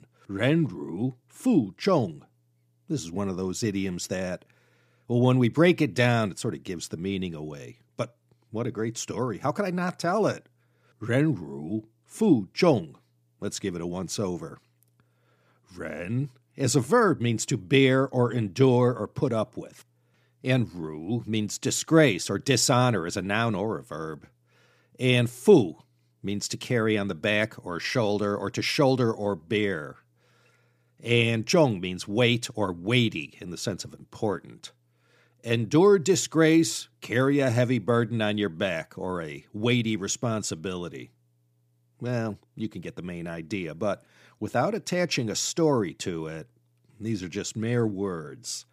Ren Ru Fu Chong. This is one of those idioms that, well, when we break it down, it sort of gives the meaning away. But what a great story. How could I not tell it? Ren Ru Fu Chong. Let's give it a once-over. Ren... As a verb means to bear or endure or put up with and ru means disgrace or dishonor as a noun or a verb. And fu means to carry on the back or shoulder, or to shoulder or bear. And chong means weight or weighty in the sense of important. Endure disgrace, carry a heavy burden on your back, or a weighty responsibility. Well, you can get the main idea, but without attaching a story to it. These are just mere words.